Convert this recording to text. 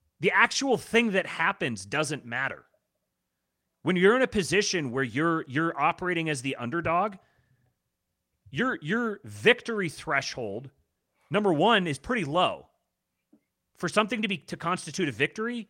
the actual thing that happens doesn't matter when you're in a position where you're you're operating as the underdog your, your victory threshold number one is pretty low for something to be to constitute a victory